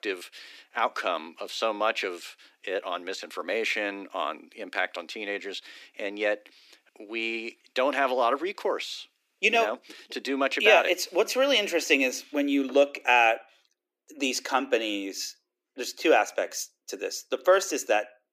outcome of so much of it on misinformation, on impact on teenagers, and yet we don't have a lot of recourse. You know, you know to do much yeah, about it. Yeah, it's what's really interesting is when you look at these companies there's two aspects to this the first is that